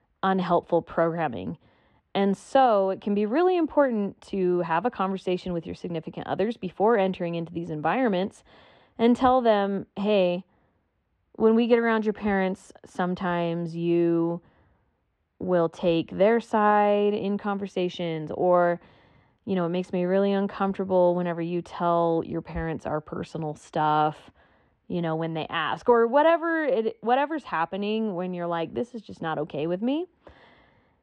unhelpful programming. And so it can be really important to have a conversation with your significant others before entering into these environments and tell them, "Hey, when we get around your parents, sometimes you will take their side in conversations or you know it makes me really uncomfortable whenever you tell your parents our personal stuff, you know, when they ask or whatever it whatever's happening when you're like this is just not okay with me.